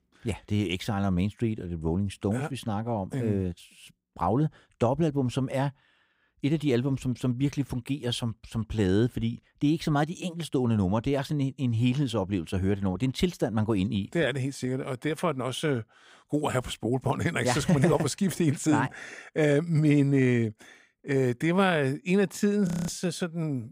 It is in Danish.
Ja, det er Exile og Main Street og det Rolling Stones, ja. vi snakker om, Bravlet ja. øh, dobbeltalbum, som er et af de album, som, som virkelig fungerer som, som, plade, fordi det er ikke så meget de enkeltstående numre, det er sådan en, en helhedsoplevelse at høre det nummer. Det er en tilstand, man går ind i. Det er det helt sikkert, og derfor er den også god at have på spolebånd, ja. så skal man ikke op og skifte hele tiden. Uh, men uh, uh, det var en af tidens, sådan,